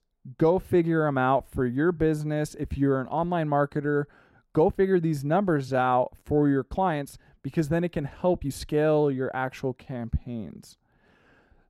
Go figure them out for your business. If you're an online marketer, go figure these numbers out for your clients because then it can help you scale your actual campaigns.